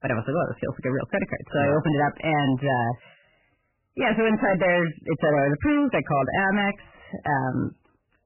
But I was like, Oh, well, this feels like a real credit card. So yeah. I opened it up and- uh, yeah, so inside there, it said I was approved. I called Amex. Um,